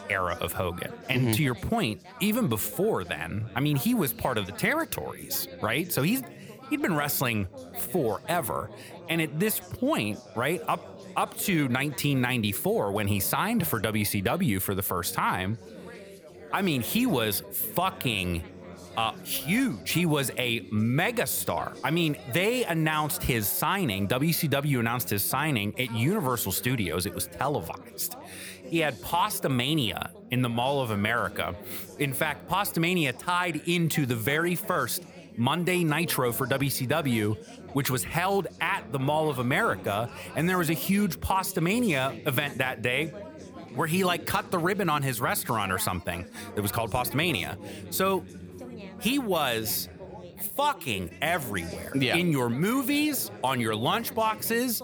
era of Hogan. And mm-hmm. to your point, even before then, I mean, he was part of the territories, right? So he's, he'd been wrestling forever. And at this point, right, up, up to 1994, when he signed for WCW for the first time, I mean, he was fucking. Uh, huge! He was a megastar. I mean, they announced his signing. WCW announced his signing at Universal Studios. It was televised. He had Pasta in the Mall of America. In fact, Pasta tied into the very first Monday Nitro for WCW, which was held at the Mall of America, and there was a huge Pasta event that day, where he like cut the ribbon on his restaurant or something that was called Pasta So. He was fucking everywhere yeah. in your movies, on your lunchboxes,